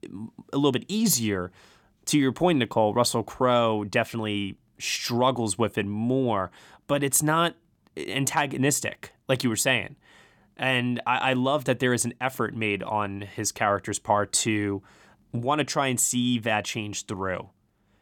a little bit easier, to your point, Nicole, Russell Crowe definitely struggles with it more, but it's not antagonistic, like you were saying. And I, I love that there is an effort made on his character's part to want to try and see that change through.